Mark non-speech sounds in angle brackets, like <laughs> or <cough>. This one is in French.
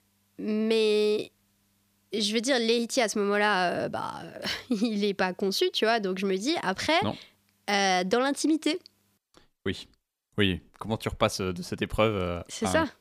Mais je veux dire, l'héritier à ce moment-là, euh, bah, <laughs> il n'est pas conçu, tu vois. Donc, je me dis, après, euh, dans l'intimité. Oui. Oui, comment tu repasses euh, de cette épreuve euh, c'est à, ça